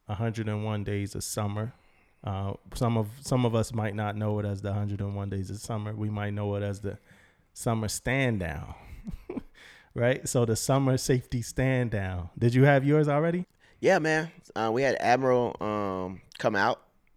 101 days of summer. Uh, some of some of us might not know it as the 101 days of summer. We might know it as the summer stand down. Right? So the summer safety stand down. Did you have yours already? Yeah, man. Uh, we had Admiral um, come out,